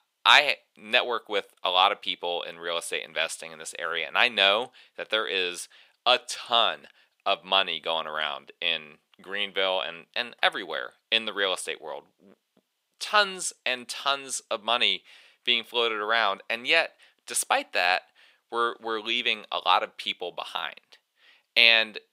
I, I network with a lot of people in real estate investing in this area. And I know that there is a ton of money going around in Greenville and, and everywhere in the real estate world. Tons and tons of money being floated around. And yet despite that, we're we're leaving a lot of people behind. And